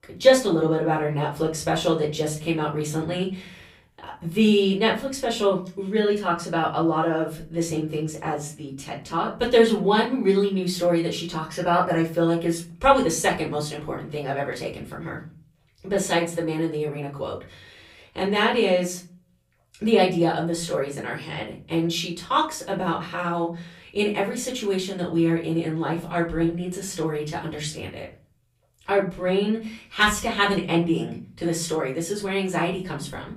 just a little bit about her Netflix special that just came out recently. The Netflix special really talks about a lot of the same things as the TED Talk, but there's one really new story that she talks about that I feel like is probably the second most important thing I've ever taken from her. Besides the man in the arena quote. And that is the idea of the stories in our head. And she talks about how, in every situation that we are in in life, our brain needs a story to understand it. Our brain has to have an ending to the story. This is where anxiety comes from.